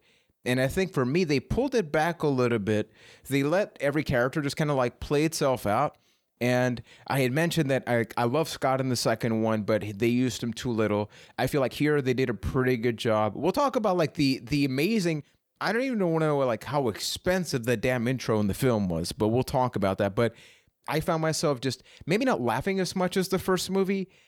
and I think for me they pulled it back a little bit. They let every character just kind of like play itself out. And I had mentioned that I I love Scott in the second one, but they used him too little. I feel like here they did a pretty good job. We'll talk about like the the amazing I don't even want to know like how expensive the damn intro in the film was, but we'll talk about that. But I found myself just maybe not laughing as much as the first movie,